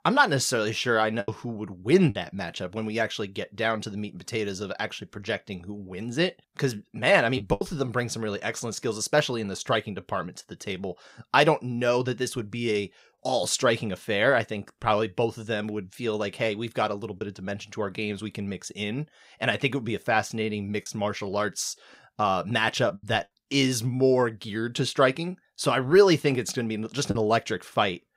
I'm not necessarily sure I know who would win that matchup when we actually get down to the meat and potatoes of actually projecting who wins it. Because man, I mean, both of them bring some really excellent skills, especially in the striking department, to the table. I don't know that this would be a all striking affair. I think probably both of them would feel like, hey, we've got a little bit of dimension to our games we can mix in, and I think it would be a fascinating mixed martial arts. Uh, matchup that is more geared to striking, so I really think it's going to be just an electric fight.